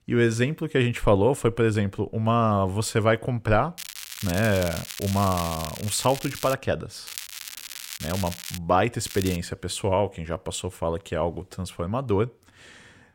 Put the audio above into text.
E o exemplo que a gente falou foi, por exemplo, uma você vai comprar, né, uma um salto de paraquedas, né, uma baita experiência pessoal. Quem já passou fala que é algo transformador.